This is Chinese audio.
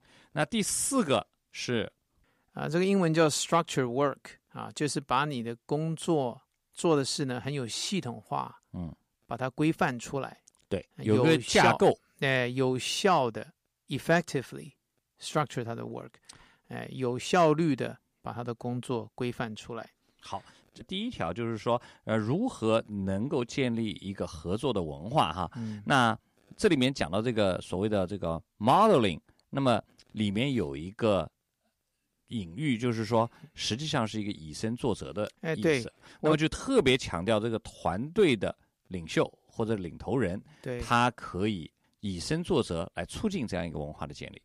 。那第四个是，啊，这个英文叫 structure work，啊，就是把你的工作。做的事呢很有系统化，嗯，把它规范出来。对，有个架构，哎、呃，有效的，effectively structure 他的 work，哎、呃，有效率的把他的工作规范出来。好，这第一条就是说，呃，如何能够建立一个合作的文化哈。嗯、那这里面讲到这个所谓的这个 modeling，那么里面有一个。隐喻就是说，实际上是一个以身作则的意思。哎，对，我们就特别强调这个团队的领袖或者领头人，对，他可以以身作则来促进这样一个文化的建立